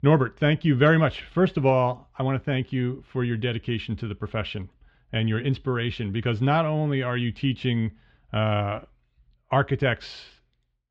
norbert thank you very much first of all i want to thank you for your dedication to the profession and your inspiration because not only are you teaching uh architects